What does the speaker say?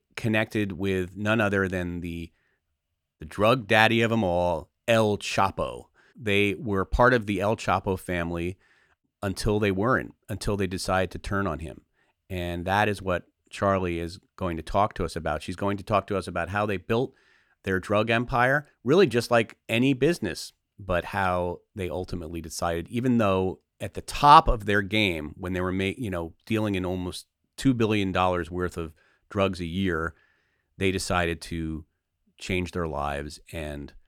connected with none other than the, the drug daddy of them all, El Chapo. They were part of the El Chapo family until they weren't, until they decided to turn on him. And that is what Charlie is going to talk to us about. She's going to talk to us about how they built their drug empire, really just like any business, but how they ultimately decided, even though. At the top of their game, when they were, you know, dealing in almost two billion dollars worth of drugs a year, they decided to change their lives and